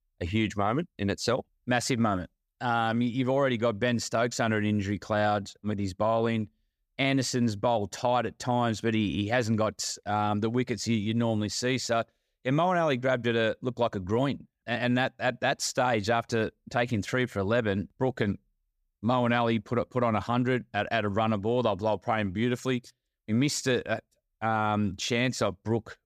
a huge moment in itself massive moment um you've already got Ben Stokes under an injury cloud with his bowling Anderson's bowled tight at times but he, he hasn't got um the wickets you normally see so and moen and alley grabbed it a looked like a groin and that at that stage after taking three for 11 Brook and Moen Ali put put on hundred at at a runner ball. They'll blow him beautifully. He missed a um, chance of Brooke